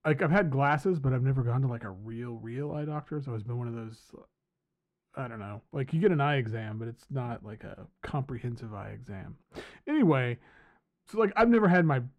like i've had glasses but i've never gone to like a real real eye doctor so it's always been one of those i don't know like you get an eye exam but it's not like a comprehensive eye exam anyway so like i've never had my